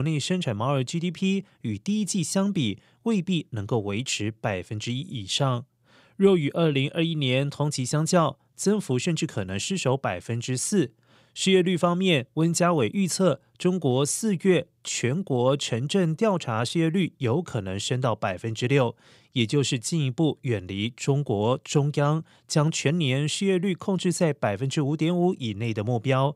内生产毛尔 GDP 与第一季相比，未必能够维持百分之一以上。若与二零二一年同期相较，增幅甚至可能失守百分之四。失业率方面，温家伟预测中国四月。全国城镇调查失业率有可能升到百分之六，也就是进一步远离中国中央将全年失业率控制在百分之五点五以内的目标